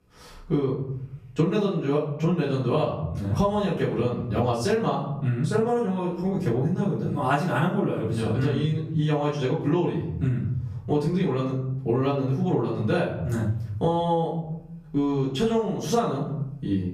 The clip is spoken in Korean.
그존 레전드와 존 레전드와 네. 커먼이 함께 부른 영화 셀마. 음. 셀마는 영화 한국에 개봉했나요, 근데? 뭐 아직 안한 걸로 알고 그렇군요. 있어요. 음. 일단 이, 이 영화의 주제곡 글로리. 뭐 어, 등등이 올랐는, 올랐는데 후보로 올랐는데 네. 어그 최종 수상은 이